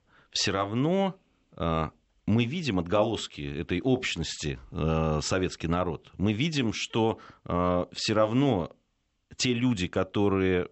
все равно э, мы видим отголоски этой общности э, советский народ, мы видим, что э, все равно те люди, которые